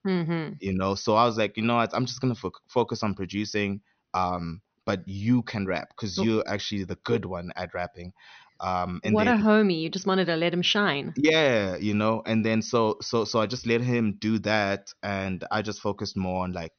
mm-hmm. you know. So I was like, you know what? I'm just gonna fo- focus on producing, um, but you can rap because okay. you're actually the good one at rapping. Um and what then, a homie you just wanted to let him shine. Yeah, you know, and then so so so I just let him do that and I just focused more on